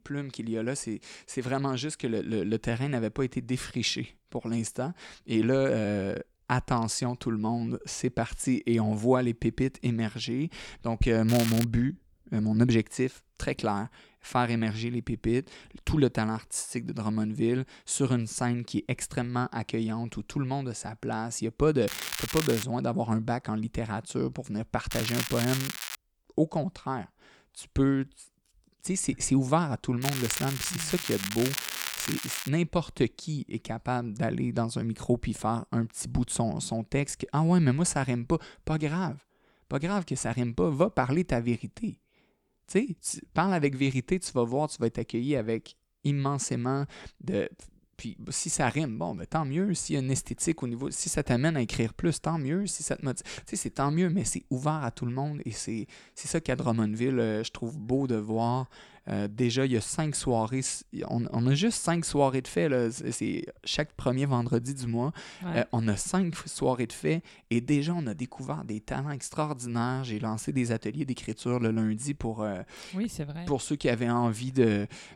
plumes qu'il y a là, c'est, c'est vraiment juste que le, le, le terrain n'avait pas été défriché pour l'instant. Et là, euh, attention, tout le monde, c'est parti. Et on voit les pépites émerger. Donc, euh, mon, mon but, euh, mon objectif, très clair, faire émerger les pépites, tout le talent artistique de Drummondville, sur une scène qui est extrêmement accueillante, où tout le monde a sa place. Tu n'as pas besoin d'avoir un bac en littérature pour venir partager un poème. Au contraire, tu peux... Tu sais, c'est, c'est ouvert à tout le monde, le slam, et c'est yeah. ça qu'il y beau. C'est, c'est n'importe qui est capable d'aller dans un micro puis faire un petit bout de son, son texte. Que, ah ouais, mais moi, ça rime pas. Pas grave. Pas grave que ça rime pas. Va parler ta vérité tu sais tu parles avec vérité tu vas voir tu vas être accueilli avec immensément de puis si ça rime bon bien, tant mieux si il y a une esthétique au niveau si ça t'amène à écrire plus tant mieux si ça te tu sais c'est tant mieux mais c'est ouvert à tout le monde et c'est, c'est ça qu'à Drummondville je trouve beau de voir euh, déjà, il y a cinq soirées. On, on a juste cinq soirées de fait. Là, c'est, c'est chaque premier vendredi du mois. Ouais. Euh, on a cinq soirées de fait et déjà, on a découvert des talents extraordinaires. J'ai lancé des ateliers d'écriture le lundi pour, euh, oui, c'est vrai. pour ceux qui avaient envie de, de,